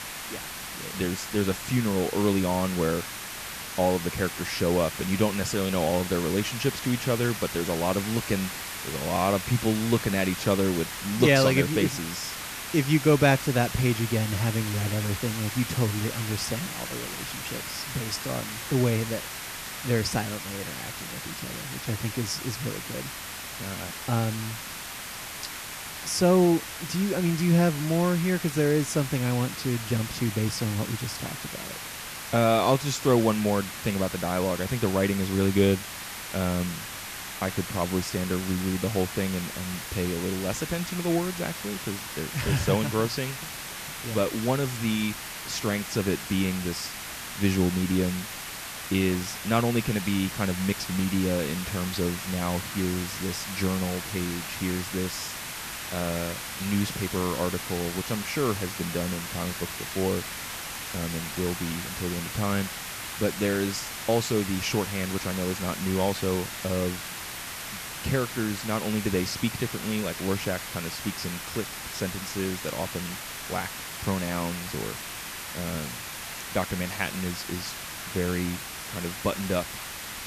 yeah, yeah. There's there's a funeral early on where. All of the characters show up, and you don't necessarily know all of their relationships to each other. But there's a lot of looking. There's a lot of people looking at each other with looks yeah, like on their if, faces. If, if you go back to that page again, having read everything, like you totally understand all the relationships based on the way that they're silently interacting with each other, which I think is, is really good. Uh, um. So, do you? I mean, do you have more here? Because there is something I want to jump to based on what we just talked about. Uh, I'll just throw one more thing about the dialogue. I think the writing is really good. Um, I could probably stand to reread the whole thing and and pay a little less attention to the words actually because they're, they're so engrossing. Yeah. But one of the strengths of it being this visual medium is not only can it be kind of mixed media in terms of now here's this journal page, here's this uh, newspaper article, which I'm sure has been done in comic books before. Um, and will be until the end of time, but there is also the shorthand, which I know is not new. Also, of characters, not only do they speak differently. Like Rorschach kind of speaks in clipped sentences that often lack pronouns, or um, Doctor Manhattan is is very kind of buttoned up,